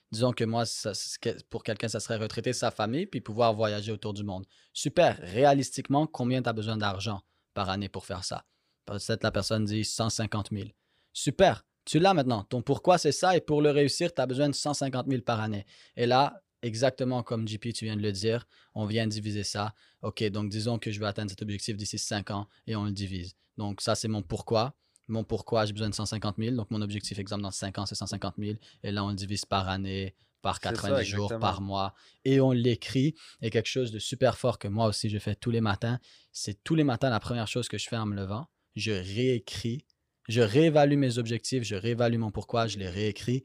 Disons que moi, ça, pour quelqu'un, ça serait retraiter sa famille, puis pouvoir voyager autour du monde. Super. Réalistiquement, combien tu as besoin d'argent par année pour faire ça. peut la personne dit 150 000. Super, tu l'as maintenant. Ton pourquoi c'est ça et pour le réussir, tu as besoin de 150 000 par année. Et là, exactement comme JP, tu viens de le dire, on vient diviser ça. OK, donc disons que je veux atteindre cet objectif d'ici cinq ans et on le divise. Donc, ça c'est mon pourquoi. Mon pourquoi j'ai besoin de 150 000. Donc, mon objectif, exemple, dans cinq ans, c'est 150 000. Et là, on le divise par année. Par 90 ça, jours, exactement. par mois. Et on l'écrit. Et quelque chose de super fort que moi aussi je fais tous les matins, c'est tous les matins la première chose que je fais en me levant. Je réécris. Je réévalue mes objectifs. Je réévalue mon pourquoi. Je les réécris